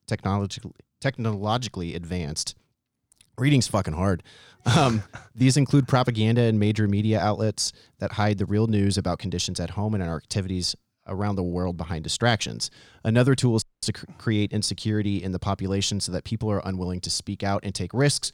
technologically technologically advanced Reading's fucking hard. Um, these include propaganda and in major media outlets that hide the real news about conditions at home and in our activities around the world behind distractions. Another tool is to cr- create insecurity in the population so that people are unwilling to speak out and take risks